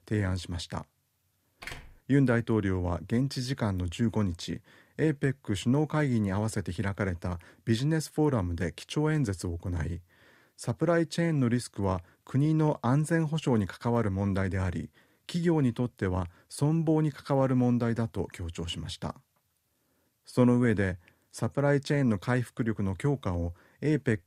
提案しましたユン大統領は現地時間の15日 APEC 首脳会議に合わせて開かれたビジネスフォーラムで基調演説を行いサプライチェーンのリスクは国の安全保障に関わる問題であり企業にとっては存亡に関わる問題だと強調しました。その上で、サプライチェーンの回復力の強化を APEC